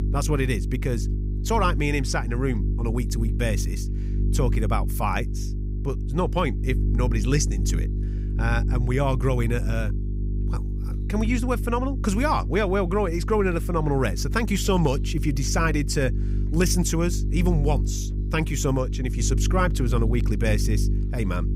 That's what it is. Because it's all right, me and him sat in a room on a week to week basis talking about fights. But there's no point if nobody's listening to it. Uh, and we are growing at a. Well, can we use the word phenomenal? Because we are, we are well growing. It's growing at a phenomenal rate. So, thank you so much if you decided to listen to us even once. Thank you so much, and if you subscribe to us on a weekly basis, hey man,